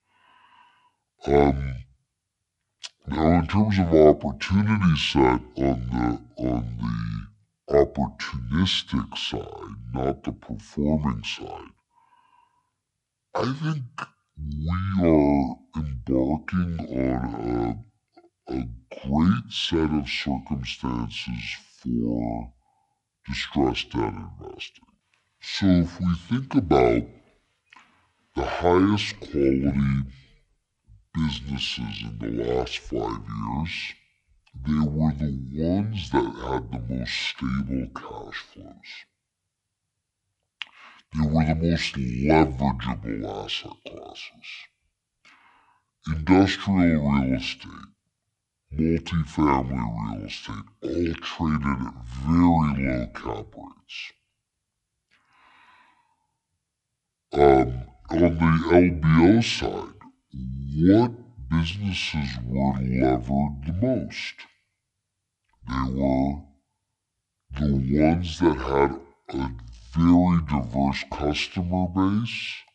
um, now in terms of opportunity set on the on the opportunistic side not the performing side I think we are embarking on a a great set of circumstances for distressed debt investing. So, if we think about the highest quality businesses in the last five years, they were the ones that had the most stable cash flows. They were the most leverageable asset classes. Industrial real estate, multifamily real estate, all traded at very low cap rates. Um, on the LBO side, what businesses were levered the most? They were. The ones that had a very diverse customer base